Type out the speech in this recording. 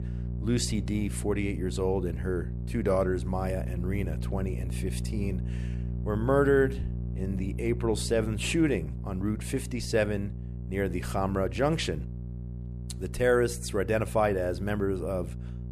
Lucy D, forty eight years old, and her two daughters, Maya and Rina, twenty and fifteen, were murdered. In the April seventh shooting on Route Fifty Seven near the Hamra Junction, the terrorists were identified as members of